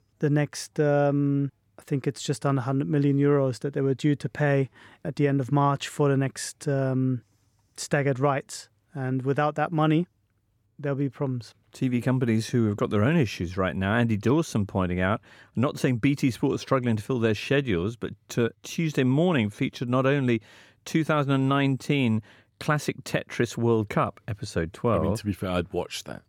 the next. Um, i think it's just on 100 million euros that they were due to pay at the end of march for the next um, staggered rights. and without that money, there'll be problems. tv companies who have got their own issues right now, andy dawson pointing out, I'm not saying bt sport is struggling to fill their schedules, but t- tuesday morning featured not only 2019, 2019- Classic Tetris World Cup, episode 12. I mean, to be fair, I'd watch that.